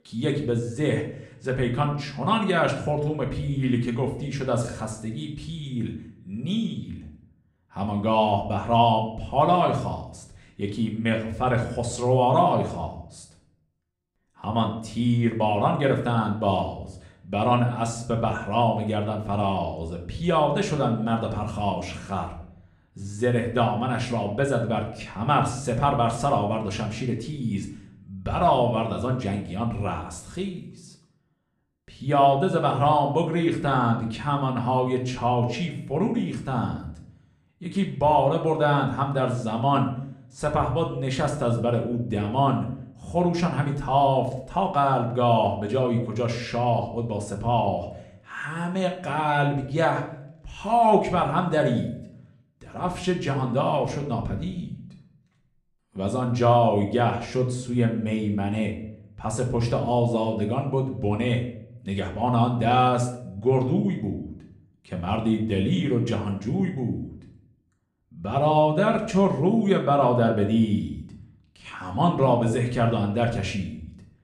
یک به زه ز چونان چنان گشت خورتوم پیل که گفتی شد از خستگی پیل نیل همانگاه بهرام پالای خواست یکی مغفر خسروارای خواست همان تیر باران گرفتند باز بران اسب بهرام گردن فراز پیاده شدن مرد پرخاش خر زره دامنش را بزد بر کمر سپر بر سر آورد و شمشیر تیز بر آورد از آن جنگیان رست خیز پیاده ز بهرام بگریختند کمانهای چاچی فرو ریختند یکی باره بردند هم در زمان سپه باد نشست از بر او دمان خروشان همی تافت تا قلبگاه به جایی کجا شاه بود با سپاه همه قلبگه پاک بر هم درید درفش جهاندار شد ناپدید وزان و از آن جایگه شد سوی میمنه پس پشت آزادگان بود بنه نگهبان آن دست گردوی بود که مردی دلیر و جهانجوی بود برادر چو روی برادر بدید کمان را به زه کرد و اندر کشید